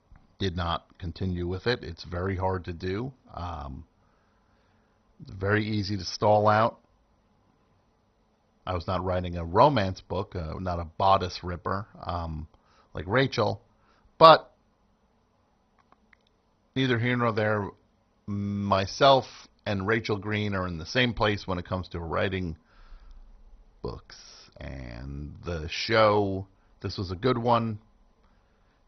did not continue with it it's very hard to do um, it's very easy to stall out I was not writing a romance book, uh, not a bodice ripper, um like Rachel. But neither here nor there myself and Rachel Green are in the same place when it comes to writing books. And the show, this was a good one.